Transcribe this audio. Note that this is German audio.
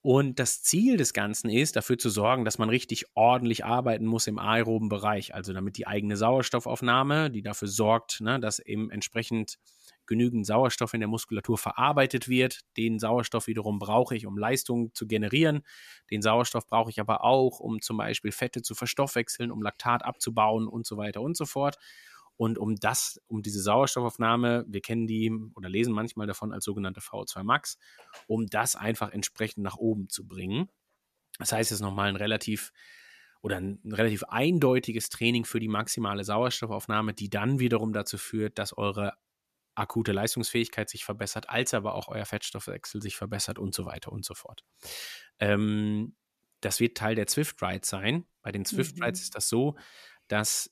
Und das Ziel des Ganzen ist, dafür zu sorgen, dass man richtig ordentlich arbeiten muss im aeroben Bereich, also damit die eigene Sauerstoffaufnahme, die dafür sorgt, ne, dass eben entsprechend genügend Sauerstoff in der Muskulatur verarbeitet wird. Den Sauerstoff wiederum brauche ich, um Leistung zu generieren. Den Sauerstoff brauche ich aber auch, um zum Beispiel Fette zu verstoffwechseln, um Laktat abzubauen und so weiter und so fort. Und um das, um diese Sauerstoffaufnahme, wir kennen die oder lesen manchmal davon als sogenannte VO2 Max, um das einfach entsprechend nach oben zu bringen. Das heißt es jetzt nochmal ein relativ oder ein relativ eindeutiges Training für die maximale Sauerstoffaufnahme, die dann wiederum dazu führt, dass eure akute Leistungsfähigkeit sich verbessert, als aber auch euer Fettstoffwechsel sich verbessert und so weiter und so fort. Ähm, das wird Teil der Zwift-Ride sein. Bei den Zwift-Rides mhm. ist das so, dass